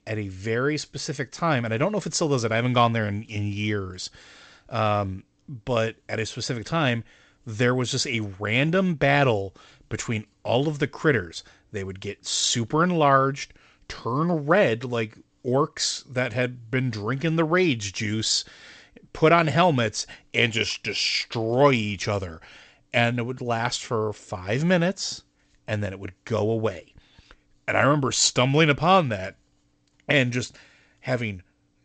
at a very specific time, and I don't know if it still does it, I haven't gone there in, in years. Um, but at a specific time, there was just a random battle between all of the critters. They would get super enlarged, turn red like orcs that had been drinking the rage juice. Put on helmets and just destroy each other, and it would last for five minutes, and then it would go away. And I remember stumbling upon that, and just having